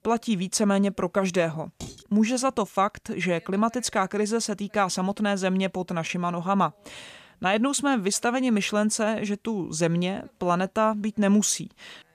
platí víceméně pro každého. Může za to fakt, že klimatická krize se týká samotné země pod našima nohama. Najednou jsme vystaveni myšlence, že tu země, planeta být nemusí.